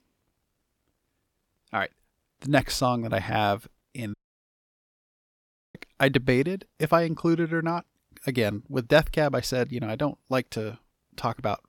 All right. The next song that I have. In music, I debated if I included it or not. Again, with Death Cab, I said, you know, I don't like to talk about,